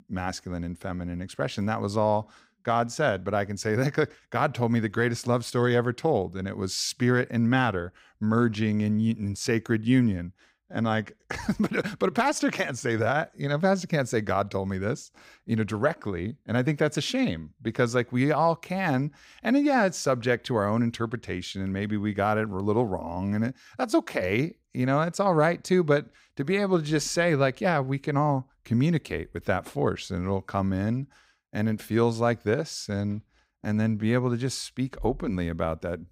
masculine and feminine expression. That was all God said. But I can say that God told me the greatest love story ever told. And it was spirit and matter merging in, in sacred union. And like, but a, but a pastor can't say that. You know, a pastor can't say, God told me this, you know, directly. And I think that's a shame because like we all can. And then, yeah, it's subject to our own interpretation. And maybe we got it we're a little wrong. And it, that's okay. You know, it's all right too. But to be able to just say, like, yeah, we can all communicate with that force and it'll come in and it feels like this. and And then be able to just speak openly about that,